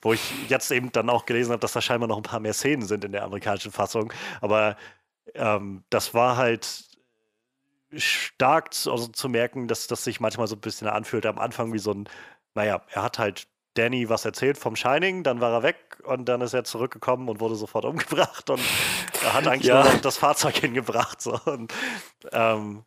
wo ich jetzt eben dann auch gelesen habe, dass da scheinbar noch ein paar mehr Szenen sind in der amerikanischen Fassung. Aber ähm, das war halt stark zu, zu merken, dass das sich manchmal so ein bisschen anfühlt Am Anfang wie so ein, naja, er hat halt Danny was erzählt vom Shining, dann war er weg und dann ist er zurückgekommen und wurde sofort umgebracht und er hat eigentlich ja. nur noch das Fahrzeug hingebracht. So, und, ähm,